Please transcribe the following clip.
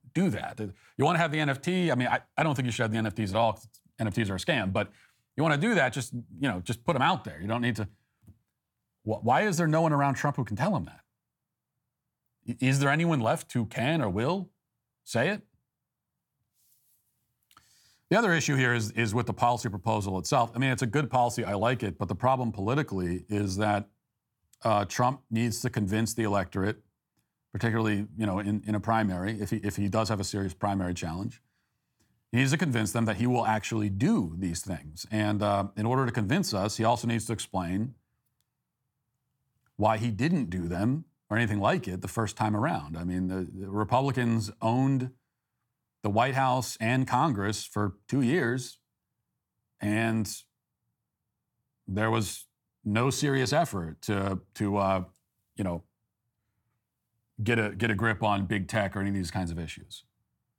do that you want to have the nft i mean I, I don't think you should have the nfts at all nfts are a scam but you want to do that just you know just put them out there you don't need to why is there no one around Trump who can tell him that? Is there anyone left who can or will say it? The other issue here is, is with the policy proposal itself. I mean, it's a good policy. I like it, but the problem politically is that uh, Trump needs to convince the electorate, particularly you know in, in a primary, if he, if he does have a serious primary challenge, he needs to convince them that he will actually do these things. And uh, in order to convince us, he also needs to explain. Why he didn't do them or anything like it the first time around. I mean, the, the Republicans owned the White House and Congress for two years. And there was no serious effort to, to uh you know get a get a grip on big tech or any of these kinds of issues.